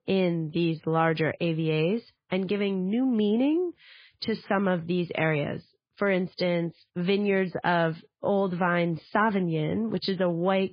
these larger AVAs and giving new meaning to some of these areas. For instance, vineyards of old vine Sauvignon, which is a